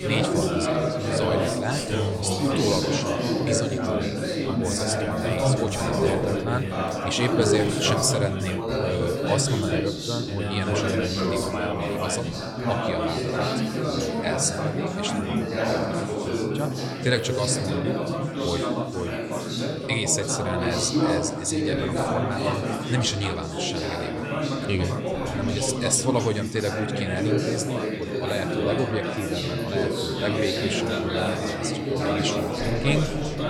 négy fal között zajlik le, azt utólagosan bizonyítani, Borzasztóan nehéz, hogyha nem lehetetlen, és épp ezért sem szeretném ö, azt mondani rögtön, hogy ilyen esetben mindig annak van igaza, aki a vádakat ö, elszenvedi, és nem annak, aki a vádakat indítja. Tényleg csak azt mondjuk, hogy hogy egész egyszerűen ez ez, ez így ebben a formában nem is a nyilvánosság elé való. Igen. Hanem, Igen. hogy ezt, ezt valahogyan tényleg úgy kéne elintézni, hogy a lehető legobjektívebben, a lehető legbékésebben, de nyilván ez csak egy ilyen visual thinking.